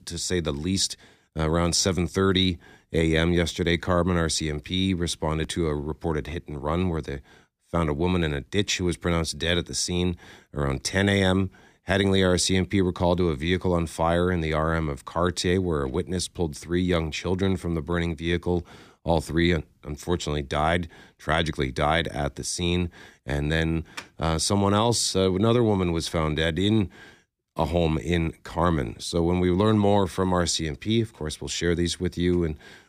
to say the least. Uh, around 7.30 a.m. yesterday, Carmen, RCMP responded to a reported hit and run where the Found a woman in a ditch who was pronounced dead at the scene around 10 a.m. Headingly RCMP were called to a vehicle on fire in the RM of Carte, where a witness pulled three young children from the burning vehicle. All three unfortunately died tragically died at the scene. And then uh, someone else, uh, another woman, was found dead in a home in Carmen. So when we learn more from RCMP, of course, we'll share these with you and